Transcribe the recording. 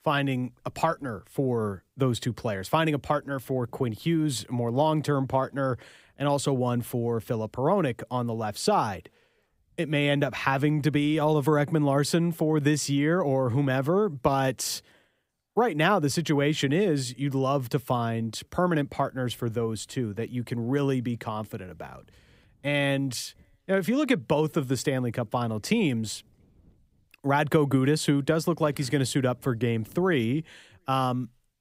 finding a partner for those two players, finding a partner for Quinn Hughes, a more long term partner, and also one for Philip Peronik on the left side. It may end up having to be Oliver Ekman Larson for this year or whomever, but right now the situation is you'd love to find permanent partners for those two that you can really be confident about and you know, if you look at both of the stanley cup final teams radko gudis who does look like he's going to suit up for game three um, you